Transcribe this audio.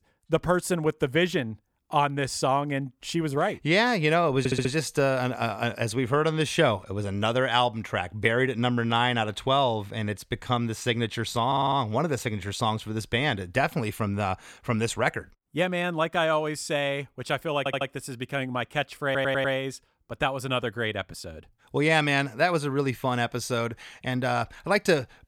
the person with the vision on this song and she was right yeah you know it was just uh, an, a, a, as we've heard on this show it was another album track buried at number nine out of 12 and it's become the signature song one of the signature songs for this band definitely from the from this record yeah man like i always say which i feel like this is becoming my catchphrase but that was another great episode well, yeah, man, that was a really fun episode. And uh, I'd like to